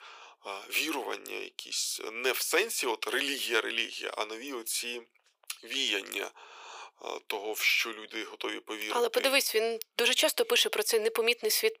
вірування, якісь не в сенсі от, релігія, релігія, а нові ці віяння. Того, в що люди готові, повірити. Але подивись, він дуже часто пише про цей непомітний світ